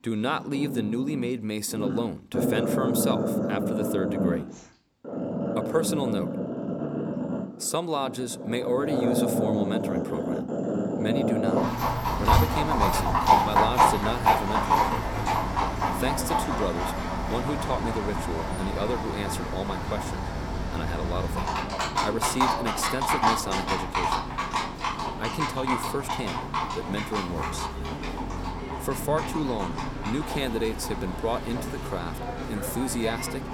Do not leave the newly made mason alone to fend for himself after the third degree. A personal note. Some lodges may already use a formal mentoring program. Many do not. When I became a Mason, my lodge did not have a mentoring program. Thanks to two brothers, one who taught me the ritual and the other who answered all my questions, and I had a lot of them, I received an extensive Masonic education. I can tell you firsthand that mentoring works. For far too long, new candidates have been brought into the craft enthusiastic